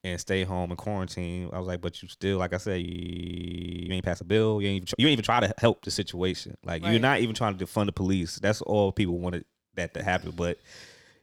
And stay home and quarantine. I was like, but you still, like I said, you ain't passed a bill. You ain't even, tr- you ain't even try to help the situation. Like right. you're not even trying to defund the police. That's all people wanted that to happen. But